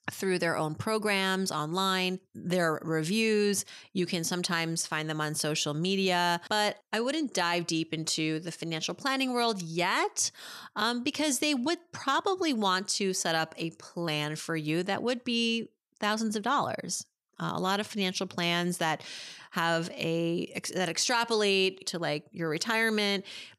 through their own programs online, their reviews, you can sometimes find them on social media, but I wouldn't dive deep into the financial planning world yet um, because they would probably want to set up a plan for you that would be thousands of dollars. Uh, a lot of financial plans that have a that extrapolate to like your retirement